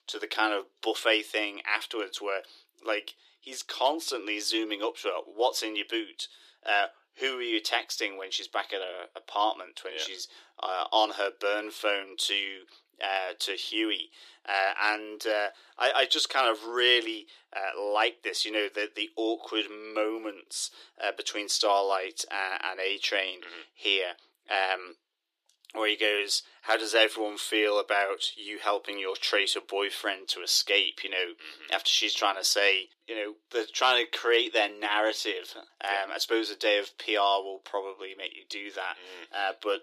to the kind of buffet thing afterwards, where like he's constantly zooming up to her, "What's in your boot?" Uh, who are you texting when she's back at her apartment? When yeah. she's uh, on her burn phone to uh, to Huey, uh, and uh, I, I just kind of really uh, like this, you know, the the awkward moments uh, between Starlight and A Train mm-hmm. here, um, where he goes. How does everyone feel about you helping your traitor boyfriend to escape? You know, mm-hmm. after she's trying to say, you know, they're trying to create their narrative. Yeah. Um, I suppose a day of PR will probably make you do that, mm. uh, but